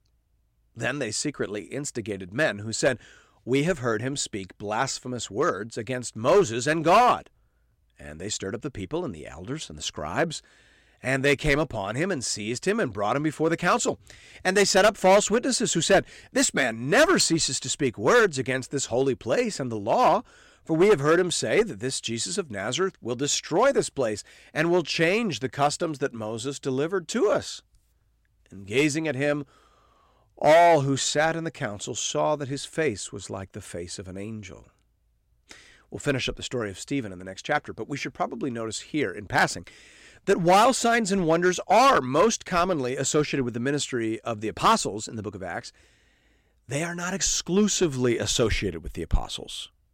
then they secretly instigated men who said we have heard him speak blasphemous words against moses and god and they stirred up the people and the elders and the scribes. And they came upon him and seized him and brought him before the council. And they set up false witnesses who said, This man never ceases to speak words against this holy place and the law, for we have heard him say that this Jesus of Nazareth will destroy this place and will change the customs that Moses delivered to us. And gazing at him, all who sat in the council saw that his face was like the face of an angel. We'll finish up the story of Stephen in the next chapter, but we should probably notice here in passing. That while signs and wonders are most commonly associated with the ministry of the apostles in the book of Acts, they are not exclusively associated with the apostles.